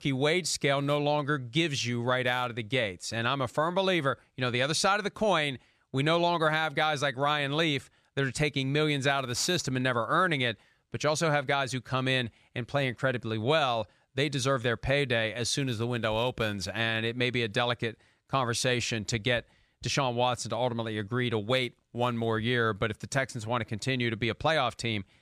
wage scale no longer gives you right out of the gates. And I'm a firm believer, you know, the other side of the coin, we no longer have guys like Ryan Leaf that are taking millions out of the system and never earning it. But you also have guys who come in and play incredibly well. They deserve their payday as soon as the window opens. And it may be a delicate conversation to get Deshaun Watson to ultimately agree to wait one more year. But if the Texans want to continue to be a playoff team,